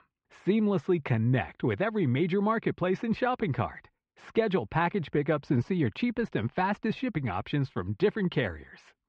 Seamlessly connect with every major marketplace and shopping cart. Schedule package pickups and see your cheapest and fastest shipping options from different carriers.